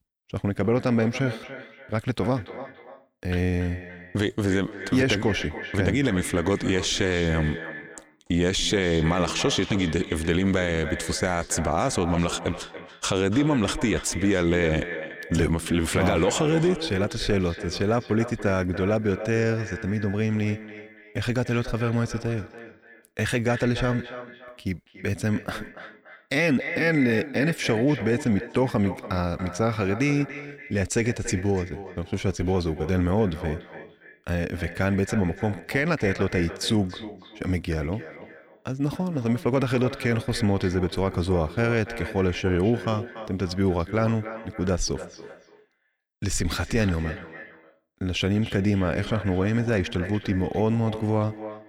שאנחנו נקבל אותם בהמשך, רק לטובה. ו- וזה יש ותגיד, קושי ונגיד כן. למפלגות יש יש מה לחשוש יש נגיד הבדלים ב- בדפוסי ההצבעה ממלכ... חרדי ממלכתי יצביע למפלגה לא חרדית שאלת השאלות השאלה הפוליטית הגדולה ביותר זה תמיד אומרים לי איך הגעת להיות חבר מועצת העיר איך הגעת לשם כי בעצם אין אין אין אפשרות בעצם מתוך המגזר החרדי לייצג את הציבור הזה אני חושב שהציבור הזה הוא גדל מאוד. ו וכאן בעצם במקום כן לתת לו את הייצוג שמגיע לו, אז נכון, אז המפלגות החדות כן חוסמות את זה בצורה כזו או אחרת, ככל אשר יראו לך, אתם תצביעו רק לנו, נקודה סוף. לשמחתי אני אומר, לשנים קדימה, איך שאנחנו רואים את זה, ההשתלבות היא מאוד מאוד גבוהה,